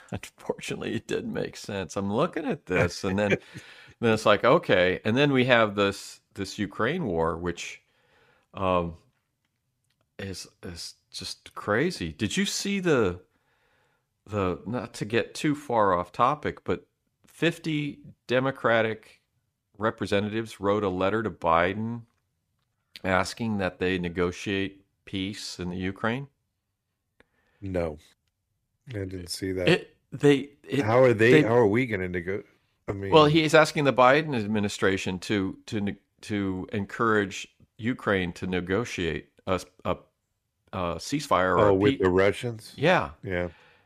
unfortunately it didn't make sense. I'm looking at this, and then and then it's like, okay, and then we have this this Ukraine war, which um is is just crazy. did you see the? The, not to get too far off topic, but fifty Democratic representatives wrote a letter to Biden, asking that they negotiate peace in the Ukraine. No, I didn't see that. It, they it, how are they, they? How are we going to negotiate? I mean, well, he's asking the Biden administration to to to encourage Ukraine to negotiate a a, a ceasefire oh, or a with peace. the Russians. Yeah, yeah.